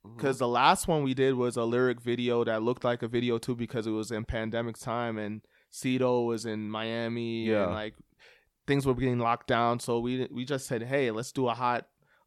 because mm-hmm. the last one we did was a lyric video that looked like a video too because it was in pandemic time and Cedo was in Miami yeah. and like things were getting locked down. So we we just said, hey, let's do a hot